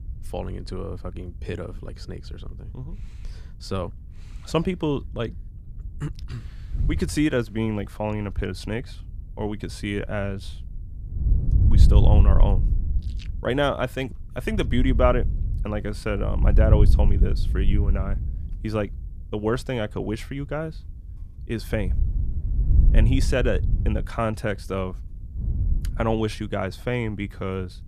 falling into a fucking pit of like snakes or something. Mm-hmm. So, some people like. we could see it as being like falling in a pit of snakes or we could see it as we still own our own. Right now, I think I think the beauty about it, and like I said, uh, my dad always told me this for you and I. He's like, the worst thing I could wish for you guys is fame, and he said it in the context of, I don't wish you guys fame because